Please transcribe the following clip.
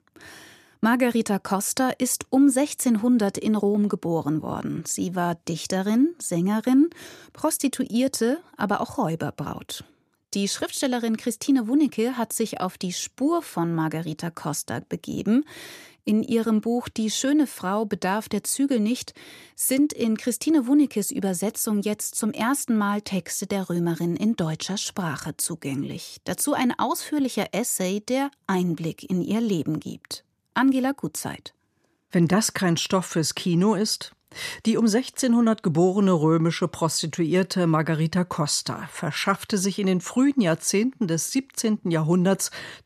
Margarita Costa ist um 1600 in Rom geboren worden. Sie war Dichterin, Sängerin, Prostituierte, aber auch Räuberbraut. Die Schriftstellerin Christine Wunicke hat sich auf die Spur von Margarita Costa begeben. In ihrem Buch Die schöne Frau bedarf der Zügel nicht sind in Christine Wunickes Übersetzung jetzt zum ersten Mal Texte der Römerin in deutscher Sprache zugänglich. Dazu ein ausführlicher Essay, der Einblick in ihr Leben gibt. Angela Gutzeit. Wenn das kein Stoff fürs Kino ist, die um 1600 geborene römische Prostituierte Margarita Costa verschaffte sich in den frühen Jahrzehnten des 17. Jahrhunderts